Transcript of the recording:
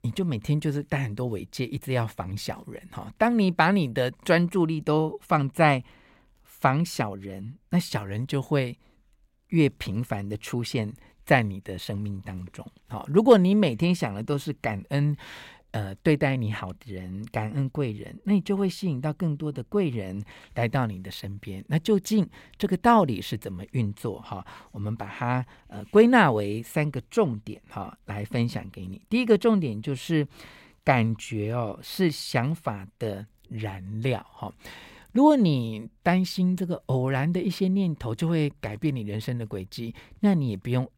你就每天就是带很多尾戒，一直要防小人哈。当你把你的专注力都放在防小人，那小人就会越频繁的出现在你的生命当中。好，如果你每天想的都是感恩。呃，对待你好的人，感恩贵人，那你就会吸引到更多的贵人来到你的身边。那究竟这个道理是怎么运作？哈、哦，我们把它呃归纳为三个重点哈、哦，来分享给你。第一个重点就是，感觉哦是想法的燃料哈。哦如果你担心这个偶然的一些念头就会改变你人生的轨迹，那你也不用